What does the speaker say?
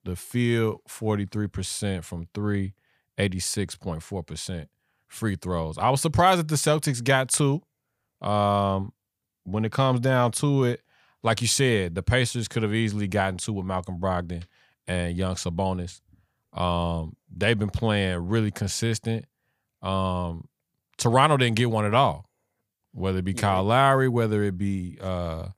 the field, 43% from three, 86.4% free throws. I was surprised that the Celtics got two. Um, when it comes down to it, like you said, the Pacers could have easily gotten two with Malcolm Brogdon and Young Sabonis. Um, they've been playing really consistent. Um, Toronto didn't get one at all. Whether it be Kyle Lowry, whether it be